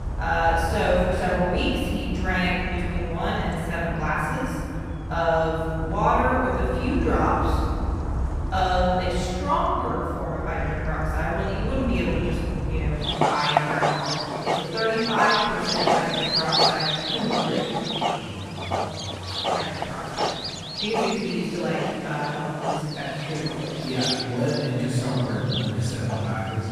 Uh, so, for several weeks, he drank between one and seven glasses of water with a few drops. Of a stronger form of hydrogen peroxide, one that you wouldn't be able to just, you know, buy in a brown bottle. It's a 35% hydrogen peroxide food grade mm-hmm. hydrogen peroxide because it can be used to like, uh, help disinfect food. Yeah. One, and just so I'm clear, one to seven glasses.